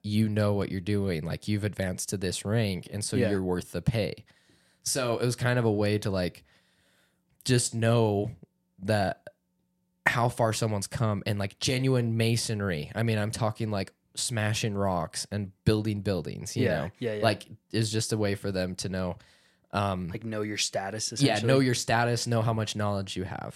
you know what you're doing, like you've advanced to this rank, and so yeah. you're worth the pay. So it was kind of a way to like. Just know that how far someone's come and like genuine masonry. I mean, I'm talking like smashing rocks and building buildings. You yeah. Know? yeah, yeah. Like is just a way for them to know, um, like know your status. Essentially. Yeah, know your status. Know how much knowledge you